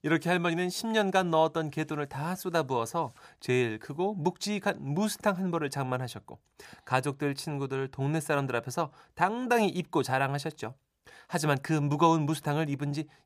이렇게 할머니는 (10년간) 넣었던 개돈을 다 쏟아부어서 제일 크고 묵직한 무스탕 한 벌을 장만하셨고 가족들 친구들 동네 사람들 앞에서 당당히 입고 자랑하셨죠? 하지만 그 무거운 무스탕을 입은 지